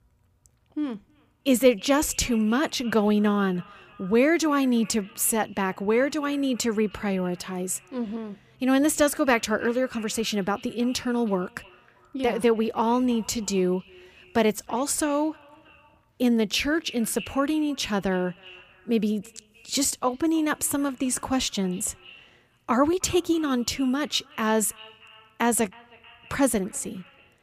Hmm is there just too much going on where do i need to set back where do i need to reprioritize mm-hmm. you know and this does go back to our earlier conversation about the internal work yeah. that, that we all need to do but it's also in the church in supporting each other maybe just opening up some of these questions are we taking on too much as as a presidency